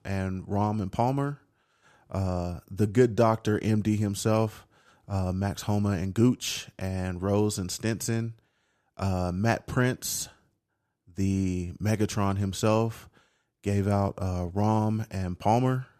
and Rom and Palmer, uh, the good doctor MD himself. Uh Max Homa and Gooch and Rose and Stinson. Uh Matt Prince, the Megatron himself, gave out uh Rom and Palmer.